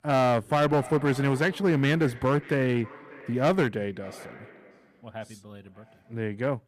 uh, Fireball Flippers, and it was actually Amanda's birthday the other day, Dustin. Well, happy belated birthday! There you go,